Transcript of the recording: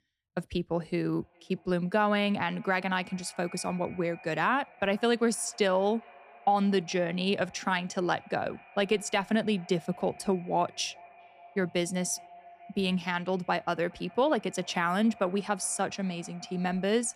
of people who keep Bloom going. And Greg and I can just focus on what we're good at. But I feel like we're still on the journey of trying to let go. Like it's definitely difficult to watch your business being handled by other people. Like it's a challenge, but we have such amazing team members.